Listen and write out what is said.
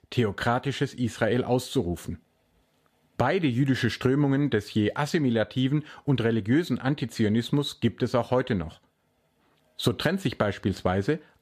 theokratisches Israel auszurufen. Beide jüdische Strömungen des je assimilativen und religiösen Antizionismus gibt es auch heute noch. So trennt sich beispielsweise,